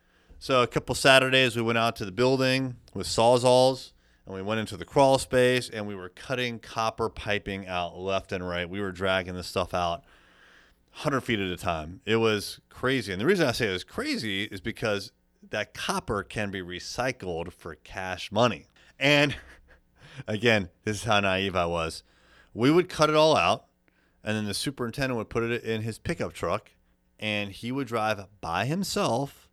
So, a couple Saturdays, we went out to the building with sawzalls and we went into the crawl space and we were cutting copper piping out left and right. We were dragging this stuff out 100 feet at a time. It was crazy. And the reason I say it was crazy is because that copper can be recycled for cash money. And again, this is how naive I was. We would cut it all out and then the superintendent would put it in his pickup truck and he would drive by himself